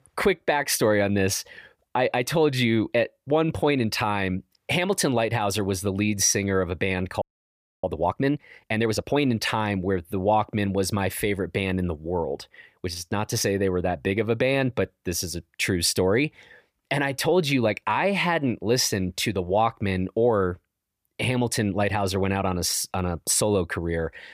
quick backstory on this. I, I told you at one point in time, Hamilton Lighthouser was the lead singer of a band called The Walkmen. And there was a point in time where The Walkmen was my favorite band in the world, which is not to say they were that big of a band, but this is a true story. And I told you, like, I hadn't listened to The Walkmen or Hamilton Lighthouser went out on a, on a solo career,